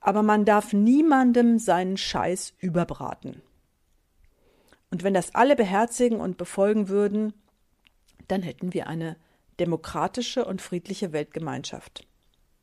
aber man darf niemandem seinen Scheiß überbraten. Und wenn das alle beherzigen und befolgen würden, dann hätten wir eine Demokratische und friedliche Weltgemeinschaft.